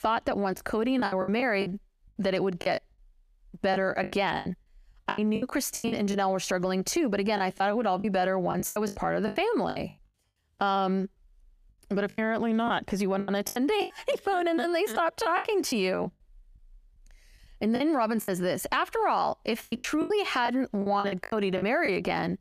that once cody and i were married that it would get better again i knew christine and janelle were struggling too but again i thought it would all be better once i was part of the family um, but apparently not because you went on a 10 day iPhone and then they stopped talking to you. and then robin says this after all if they truly hadn't wanted cody to marry again